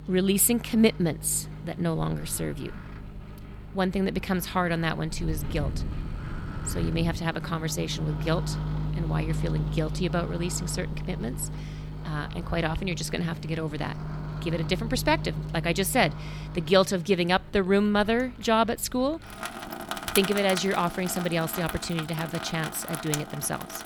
releasing commitments that no longer serve you. One thing that becomes hard on that one too is guilt. So, you may have to have a conversation with guilt and why you're feeling guilty about releasing certain commitments. Uh, and quite often, you're just going to have to get over that give it a different perspective like i just said the guilt of giving up the room mother job at school think of it as you're offering somebody else the opportunity to have the chance at doing it themselves